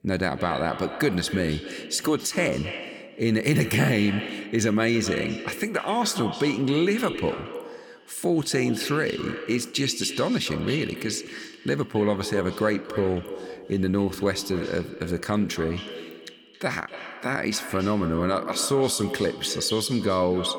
no doubt about that. But goodness me, scored ten. In, in a game is amazing. I think that Arsenal beating Liverpool 14 3 is just astonishing, really, because Liverpool obviously have a great pull in the northwest of, of, of the country. That That is phenomenal. And I, I saw some clips, I saw some goals